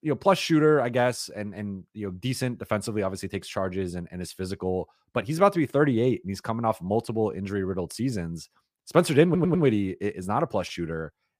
you know, plus shooter, I guess, and and you know, decent defensively, obviously takes charges and, and is physical, but he's about to be 38 and he's coming off multiple injury-riddled seasons. Spencer Dinwiddie is not a plus shooter,